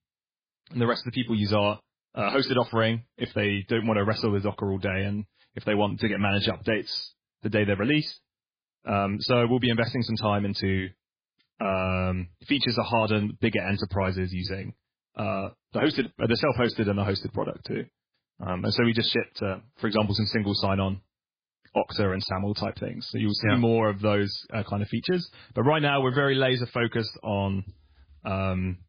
and the rest of the people use our. Uh, hosted offering if they don't want to wrestle with Docker all day, and if they want to get managed updates the day they're released. Um, so we'll be investing some time into um, features that harden bigger enterprises using uh, the hosted, uh, the self-hosted, and the hosted product too. Um, and so we just shipped, uh, for example, some single sign-on, Okta and Saml type things. So you'll see yeah. more of those uh, kind of features. But right now we're very laser focused on um,